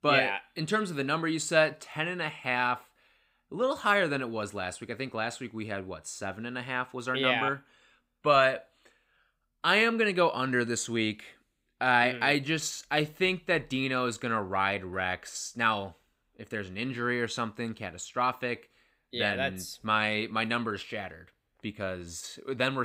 But yeah. in terms of the number you set, 10 and a half a little higher than it was last week. I think last week we had what seven and a half was our yeah. number. But I am gonna go under this week. I mm. I just I think that Dino is gonna ride Rex. Now, if there's an injury or something, catastrophic, yeah, then that's... my my number is shattered because then